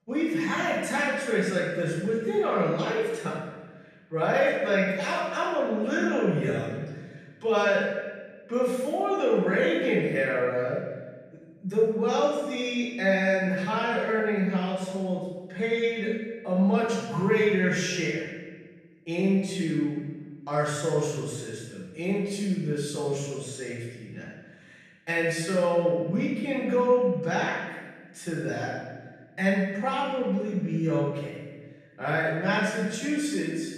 we've had tax rates like this within our lifetime, right? Like I, I'm a little young, but before the Reagan era, the wealthy and high earning households paid a much greater share into our social system, into the social safety net. And so we can go back to that and probably be okay. All right. Massachusetts